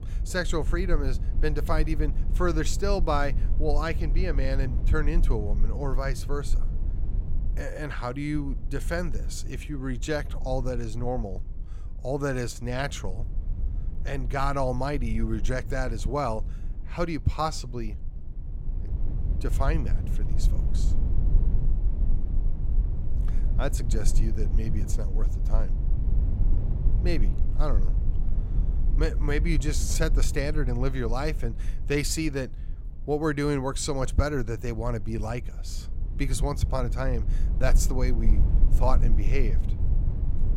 Sexual freedom has been defined even further still by, well, I can be a man and turn into a woman, or vice versa. And how do you defend this? If you reject all that is normal, all that is natural, and God Almighty, you reject that as well, how do you possibly define that for these folks? I'd suggest to you that maybe it's not worth the time. Maybe. I don't know maybe you just set the standard and live your life and they see that what we're doing works so much better that they want to be like us because once upon a time that's the way we thought and behaved